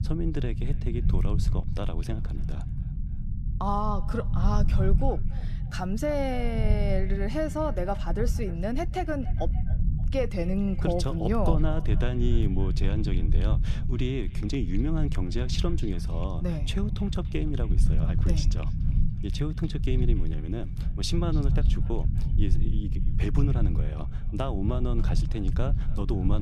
서민들에게 혜택이 돌아올 수가 없다라고 생각합니다. 아, 그아 결국 감세를 해서 내가 받을 수 있는 혜택은 없게 되는 거군요. 그렇죠. 없거나 대단히 뭐 제한적인데요. 우리 굉장히 유명한 경제학 실험 중에서 네. 최후 통첩 게임이라고 있어요. 알고 아, 계시죠? 최후통척 게임이 뭐냐면은 뭐 10만 원을 딱 주고 이, 이, 이 배분을 하는 거예요. 나 5만 원 가질 테니까 너도 5만